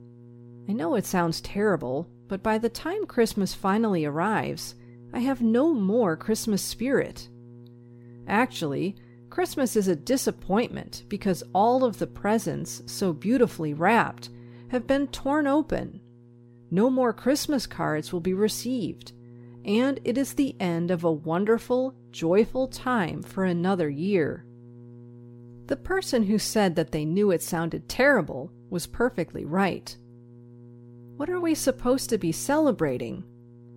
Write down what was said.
I know it sounds terrible, but by the time Christmas finally arrives, I have no more Christmas spirit? Actually, Christmas is a disappointment because all of the presents, so beautifully wrapped, have been torn open. No more Christmas cards will be received, and it is the end of a wonderful, joyful time for another year. The person who said that they knew it sounded terrible was perfectly right. What are we supposed to be celebrating?